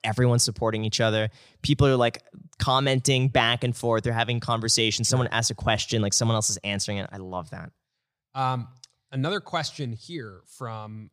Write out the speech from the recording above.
everyone's supporting each other. People are like commenting back and forth, they're having conversations, someone yeah. asks a question, like someone else is answering it. I love that. Um, another question here from